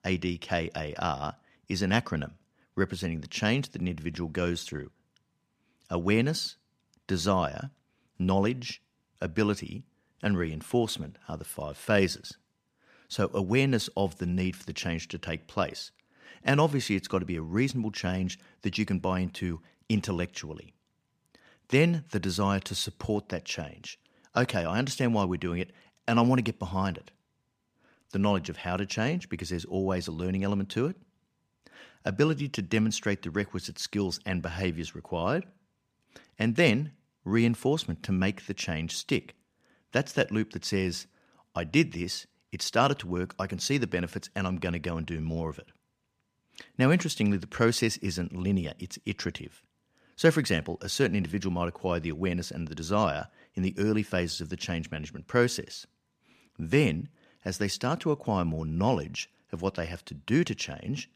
A D K A R, is an acronym. Representing the change that an individual goes through. Awareness, desire, knowledge, ability, and reinforcement are the five phases. So, awareness of the need for the change to take place. And obviously, it's got to be a reasonable change that you can buy into intellectually. Then, the desire to support that change. Okay, I understand why we're doing it, and I want to get behind it. The knowledge of how to change, because there's always a learning element to it. Ability to demonstrate the requisite skills and behaviors required, and then reinforcement to make the change stick. That's that loop that says, I did this, it started to work, I can see the benefits, and I'm going to go and do more of it. Now, interestingly, the process isn't linear, it's iterative. So, for example, a certain individual might acquire the awareness and the desire in the early phases of the change management process. Then, as they start to acquire more knowledge of what they have to do to change,